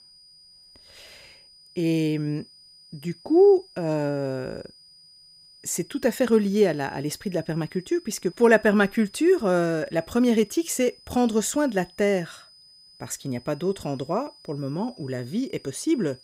Et du coup, euh, c'est tout à fait relié à, la, à l'esprit de la permaculture, puisque pour la permaculture, euh, la première éthique, c'est prendre soin de la terre. Parce qu'il n'y a pas d'autre endroit pour le moment où la vie est possible.